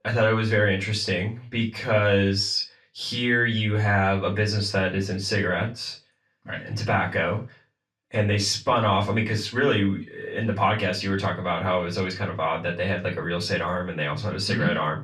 i thought it was very interesting because here you have a business that is in cigarettes right. and tobacco and they spun off. I mean, because really, in the podcast, you were talking about how it was always kind of odd that they had like a real estate arm and they also had a cigarette mm-hmm.